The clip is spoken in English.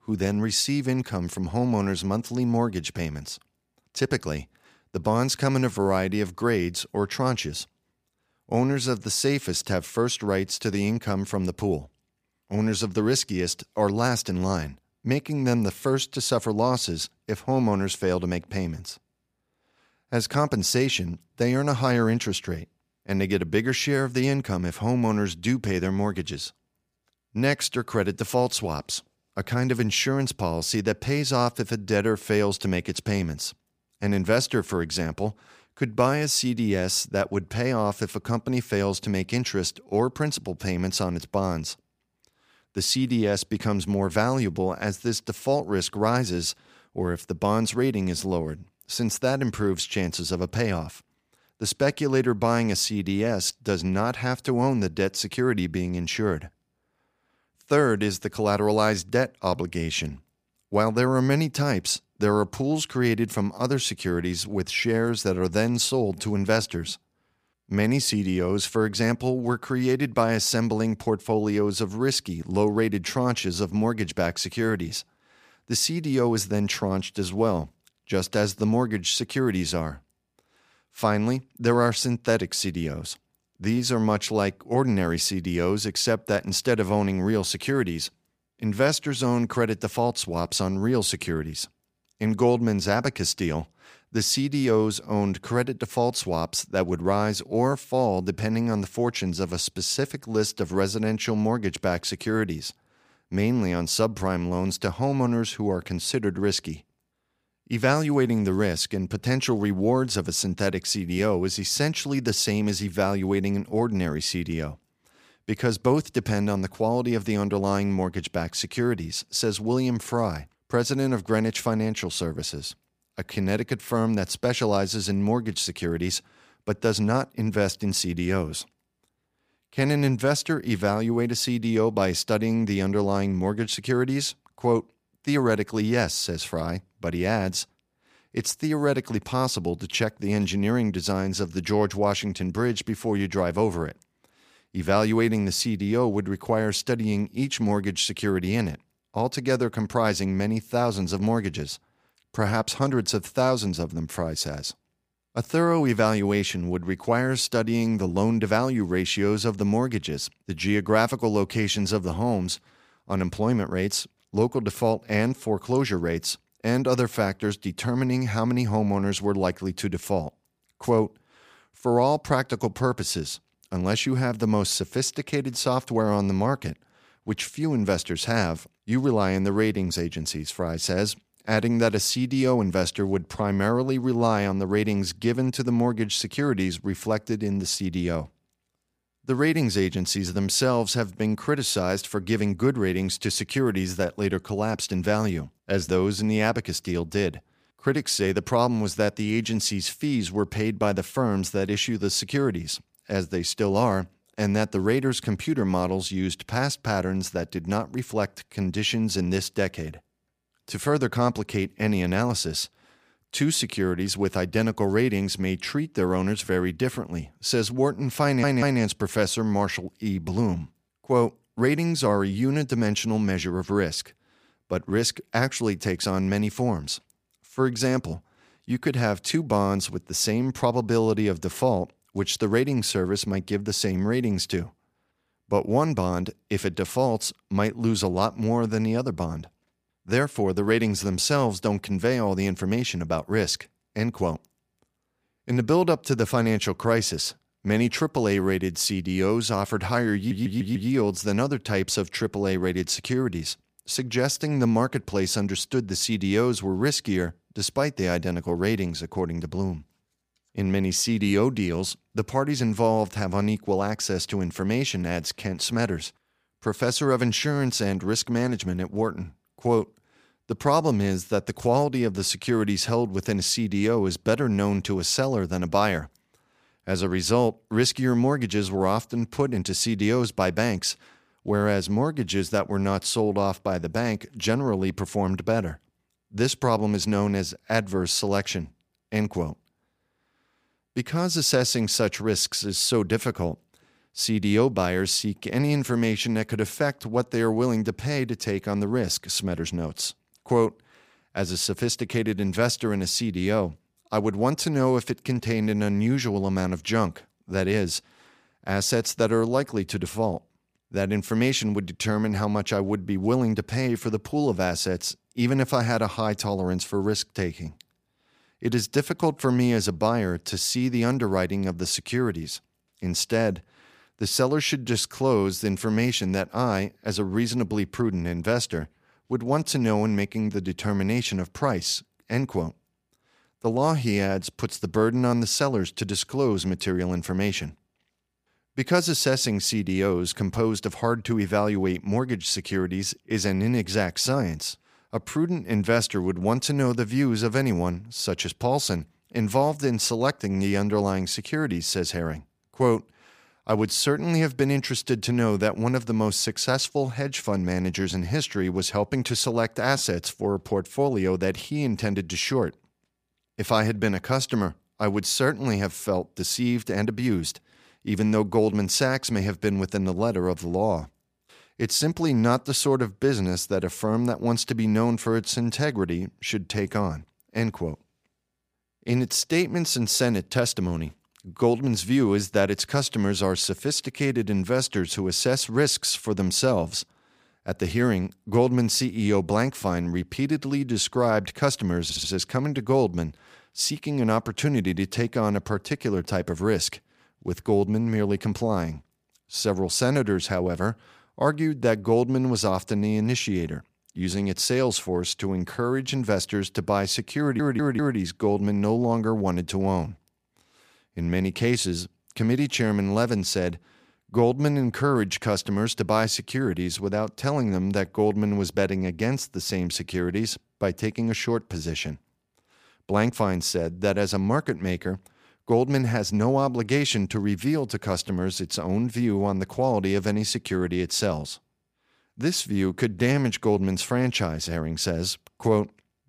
who then receive income from homeowners' monthly mortgage payments. Typically, the bonds come in a variety of grades or tranches. Owners of the safest have first rights to the income from the pool. Owners of the riskiest are last in line, making them the first to suffer losses if homeowners fail to make payments. As compensation, they earn a higher interest rate and they get a bigger share of the income if homeowners do pay their mortgages. Next are credit default swaps, a kind of insurance policy that pays off if a debtor fails to make its payments. An investor, for example, could buy a CDS that would pay off if a company fails to make interest or principal payments on its bonds. The CDS becomes more valuable as this default risk rises or if the bond's rating is lowered, since that improves chances of a payoff. The speculator buying a CDS does not have to own the debt security being insured. Third is the collateralized debt obligation. While there are many types, there are pools created from other securities with shares that are then sold to investors. Many CDOs, for example, were created by assembling portfolios of risky, low rated tranches of mortgage backed securities. The CDO is then tranched as well, just as the mortgage securities are. Finally, there are synthetic CDOs. These are much like ordinary CDOs, except that instead of owning real securities, investors own credit default swaps on real securities. In Goldman's abacus deal, the CDOs owned credit default swaps that would rise or fall depending on the fortunes of a specific list of residential mortgage backed securities, mainly on subprime loans to homeowners who are considered risky. Evaluating the risk and potential rewards of a synthetic CDO is essentially the same as evaluating an ordinary CDO, because both depend on the quality of the underlying mortgage backed securities, says William Fry president of Greenwich Financial Services a Connecticut firm that specializes in mortgage securities but does not invest in CDOs can an investor evaluate a CDO by studying the underlying mortgage securities quote theoretically yes says fry but he adds it's theoretically possible to check the engineering designs of the George Washington bridge before you drive over it evaluating the CDO would require studying each mortgage security in it Altogether comprising many thousands of mortgages, perhaps hundreds of thousands of them, Fry says. A thorough evaluation would require studying the loan to value ratios of the mortgages, the geographical locations of the homes, unemployment rates, local default and foreclosure rates, and other factors determining how many homeowners were likely to default. Quote, For all practical purposes, unless you have the most sophisticated software on the market, which few investors have, you rely on the ratings agencies, Fry says, adding that a CDO investor would primarily rely on the ratings given to the mortgage securities reflected in the CDO. The ratings agencies themselves have been criticized for giving good ratings to securities that later collapsed in value, as those in the Abacus deal did. Critics say the problem was that the agency's fees were paid by the firms that issue the securities, as they still are. And that the Raiders' computer models used past patterns that did not reflect conditions in this decade. To further complicate any analysis, two securities with identical ratings may treat their owners very differently, says Wharton finance professor Marshall E. Bloom. Quote Ratings are a unidimensional measure of risk, but risk actually takes on many forms. For example, you could have two bonds with the same probability of default. Which the rating service might give the same ratings to. But one bond, if it defaults, might lose a lot more than the other bond. Therefore, the ratings themselves don't convey all the information about risk. End quote. In the build up to the financial crisis, many AAA rated CDOs offered higher yields than other types of AAA rated securities, suggesting the marketplace understood the CDOs were riskier despite the identical ratings, according to Bloom. In many CDO deals, the parties involved have unequal access to information, adds Kent Smetters, professor of insurance and risk management at Wharton. Quote, The problem is that the quality of the securities held within a CDO is better known to a seller than a buyer. As a result, riskier mortgages were often put into CDOs by banks, whereas mortgages that were not sold off by the bank generally performed better. This problem is known as adverse selection. End quote. Because assessing such risks is so difficult, CDO buyers seek any information that could affect what they are willing to pay to take on the risk, Smetters notes. Quote, As a sophisticated investor in a CDO, I would want to know if it contained an unusual amount of junk, that is, assets that are likely to default. That information would determine how much I would be willing to pay for the pool of assets, even if I had a high tolerance for risk taking. It is difficult for me as a buyer to see the underwriting of the securities. Instead, the seller should disclose the information that I, as a reasonably prudent investor, would want to know in making the determination of price. End quote. The law, he adds, puts the burden on the sellers to disclose material information. Because assessing CDOs composed of hard to evaluate mortgage securities is an inexact science, a prudent investor would want to know the views of anyone, such as Paulson, involved in selecting the underlying securities, says Herring. Quote, I would certainly have been interested to know that one of the most successful hedge fund managers in history was helping to select assets for a portfolio that he intended to short. If I had been a customer, I would certainly have felt deceived and abused, even though Goldman Sachs may have been within the letter of the law. It's simply not the sort of business that a firm that wants to be known for its integrity should take on. End quote. In its statements and Senate testimony, Goldman's view is that its customers are sophisticated investors who assess risks for themselves. At the hearing, Goldman CEO Blankfein repeatedly described customers as coming to Goldman seeking an opportunity to take on a particular type of risk, with Goldman merely complying. Several senators, however, argued that goldman was often the initiator using its sales force to encourage investors to buy securities goldman no longer wanted to own in many cases committee chairman levin said goldman encouraged customers to buy securities without telling them that goldman was betting against the same securities by taking a short position blankfein said that as a market maker goldman has no obligation to reveal to customers its own view on the quality of any security it sells this view could damage Goldman's franchise, Herring says. Quote,